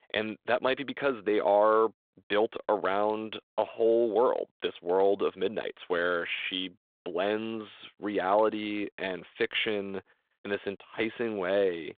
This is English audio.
And that might be because they are built around a whole world this world of midnights, where she blends reality and fiction in this enticing way,